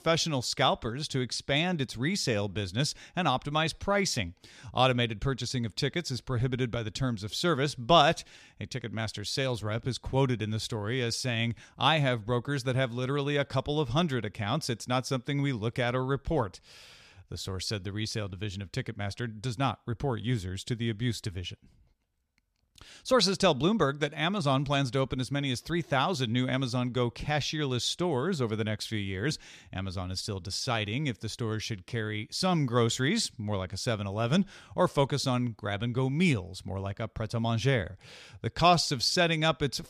scalpers to expand its resale business and optimize pricing. Automated purchasing of tickets is prohibited by the terms of service, but a Ticketmaster sales rep is quoted in the story as saying, I have brokers that have literally a couple of hundred accounts. It's not something we look at or report. The source said the resale division of Ticketmaster does not report users to the abuse division. Sources tell Bloomberg that Amazon plans to open as many as 3000 new Amazon Go cashierless stores over the next few years. Amazon is still deciding if the stores should carry some groceries, more like a 7-Eleven, or focus on grab-and-go meals, more like a Pret a Manger. The cost of setting up its